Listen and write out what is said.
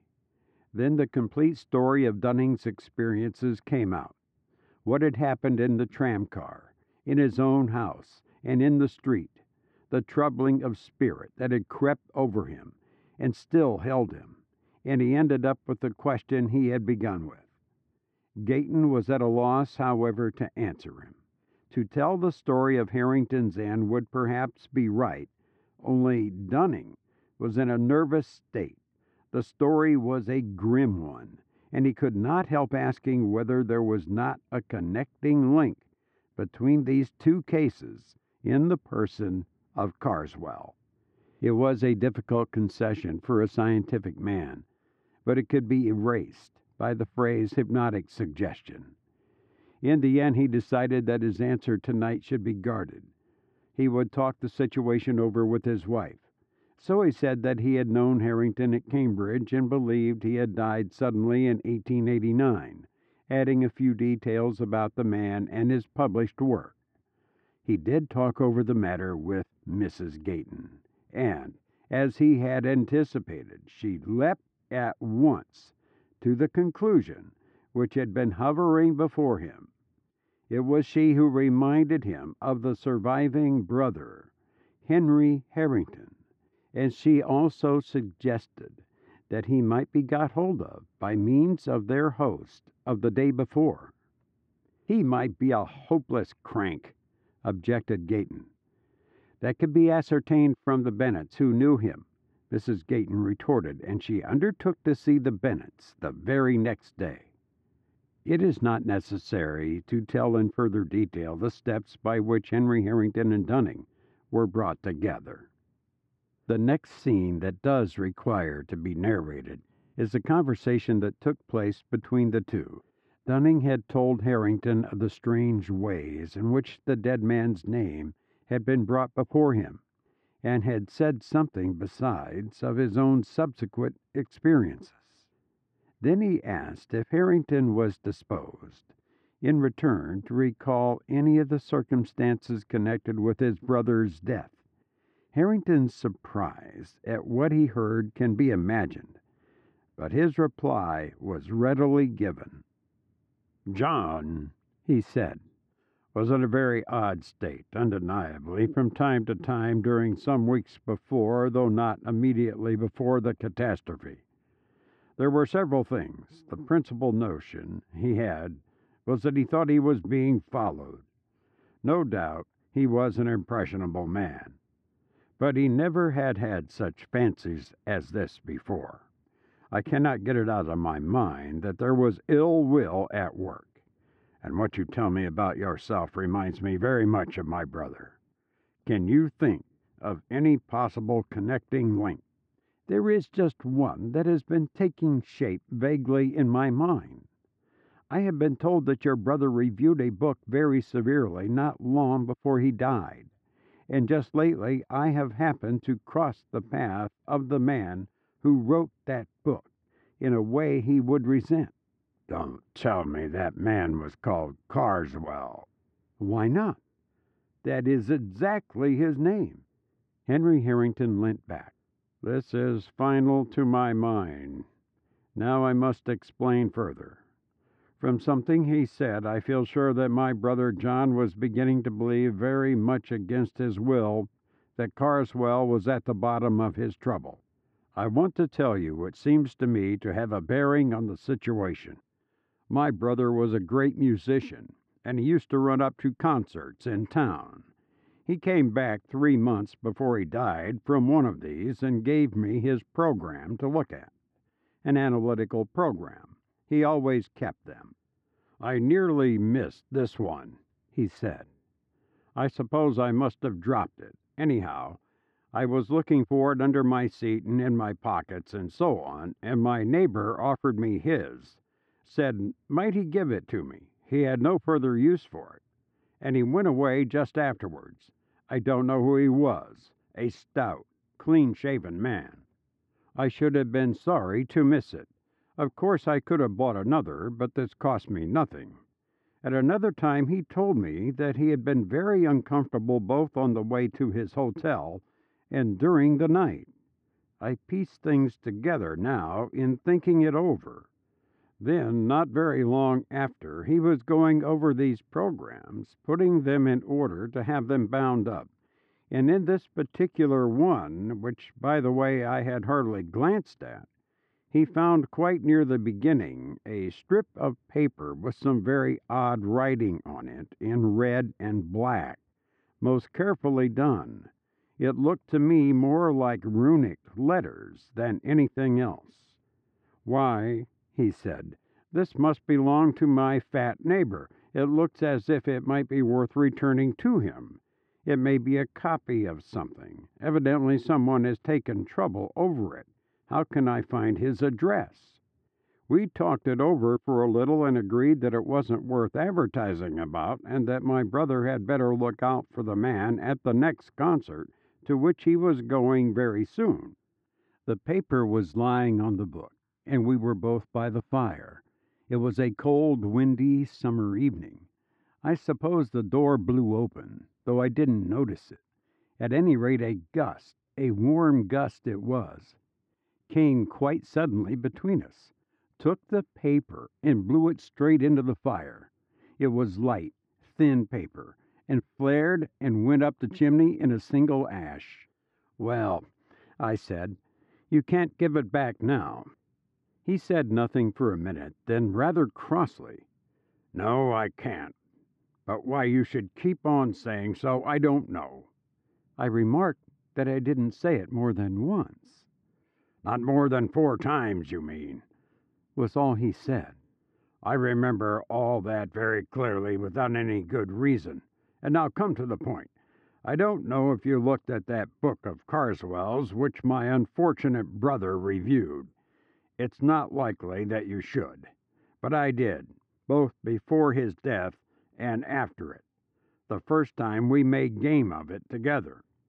then the complete story of dunning's experiences came out what had happened in the tram car in his own house and in the street the troubling of spirit that had crept over him and still held him. And he ended up with the question he had begun with. Gayton was at a loss, however, to answer him. To tell the story of Harrington's End would perhaps be right, only Dunning was in a nervous state. The story was a grim one, and he could not help asking whether there was not a connecting link between these two cases in the person of Carswell. It was a difficult concession for a scientific man. But it could be erased by the phrase hypnotic suggestion. In the end, he decided that his answer tonight should be guarded. He would talk the situation over with his wife. So he said that he had known Harrington at Cambridge and believed he had died suddenly in 1889, adding a few details about the man and his published work. He did talk over the matter with Mrs. Gayton, and, as he had anticipated, she leapt. At once to the conclusion which had been hovering before him. It was she who reminded him of the surviving brother, Henry Harrington, and she also suggested that he might be got hold of by means of their host of the day before. He might be a hopeless crank, objected Gayton. That could be ascertained from the Bennets who knew him mrs. gayton retorted, and she undertook to see the bennetts the very next day. it is not necessary to tell in further detail the steps by which henry harrington and dunning were brought together. the next scene that does require to be narrated is the conversation that took place between the two. dunning had told harrington of the strange ways in which the dead man's name had been brought before him. And had said something besides of his own subsequent experiences. Then he asked if Harrington was disposed, in return, to recall any of the circumstances connected with his brother's death. Harrington's surprise at what he heard can be imagined, but his reply was readily given. John, he said. Was in a very odd state, undeniably, from time to time during some weeks before, though not immediately before the catastrophe. There were several things. The principal notion he had was that he thought he was being followed. No doubt he was an impressionable man, but he never had had such fancies as this before. I cannot get it out of my mind that there was ill will at work. And what you tell me about yourself reminds me very much of my brother. Can you think of any possible connecting link? There is just one that has been taking shape vaguely in my mind. I have been told that your brother reviewed a book very severely not long before he died, and just lately I have happened to cross the path of the man who wrote that book in a way he would resent. Don't tell me that man was called Carswell. Why not? That is exactly his name. Henry Harrington leant back. This is final to my mind. Now I must explain further. From something he said, I feel sure that my brother John was beginning to believe, very much against his will, that Carswell was at the bottom of his trouble. I want to tell you what seems to me to have a bearing on the situation. My brother was a great musician, and he used to run up to concerts in town. He came back three months before he died from one of these and gave me his program to look at, an analytical program. He always kept them. I nearly missed this one, he said. I suppose I must have dropped it. Anyhow, I was looking for it under my seat and in my pockets and so on, and my neighbor offered me his. Said, Might he give it to me? He had no further use for it. And he went away just afterwards. I don't know who he was. A stout, clean shaven man. I should have been sorry to miss it. Of course, I could have bought another, but this cost me nothing. At another time, he told me that he had been very uncomfortable both on the way to his hotel and during the night. I pieced things together now in thinking it over. Then, not very long after, he was going over these programs, putting them in order to have them bound up, and in this particular one, which, by the way, I had hardly glanced at, he found quite near the beginning a strip of paper with some very odd writing on it, in red and black, most carefully done. It looked to me more like runic letters than anything else. Why? He said, This must belong to my fat neighbor. It looks as if it might be worth returning to him. It may be a copy of something. Evidently, someone has taken trouble over it. How can I find his address? We talked it over for a little and agreed that it wasn't worth advertising about and that my brother had better look out for the man at the next concert to which he was going very soon. The paper was lying on the book and we were both by the fire it was a cold windy summer evening i suppose the door blew open though i didn't notice it at any rate a gust a warm gust it was came quite suddenly between us took the paper and blew it straight into the fire it was light thin paper and flared and went up the chimney in a single ash. well i said you can't give it back now. He said nothing for a minute, then rather crossly, No, I can't. But why you should keep on saying so, I don't know. I remarked that I didn't say it more than once. Not more than four times, you mean, was all he said. I remember all that very clearly without any good reason. And now come to the point. I don't know if you looked at that book of Carswell's which my unfortunate brother reviewed. It's not likely that you should, but I did, both before his death and after it, the first time we made game of it together.